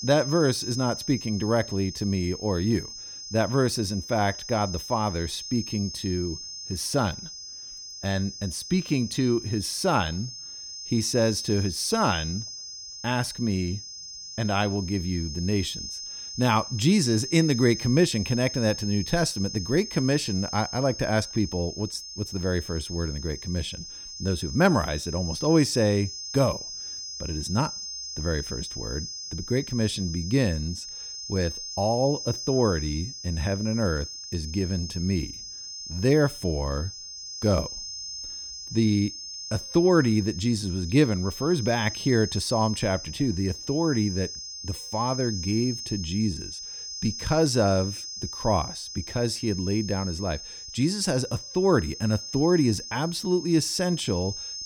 that verse is not speaking directly to me or you that verse is in fact god the father speaking to his son and and speaking to his son he says to his son ask me and i will give you the nations now jesus in the great commission connecting that to the new testament the great commission i, I like to ask people what's what's the very first word in the great commission those who've memorized it almost always say go but it is not the very first word the great commission begins with all authority in heaven and earth is given to me therefore go the authority that Jesus was given refers back here to Psalm chapter 2, the authority that the Father gave to Jesus because of the cross, because he had laid down his life. Jesus has authority and authority is absolutely essential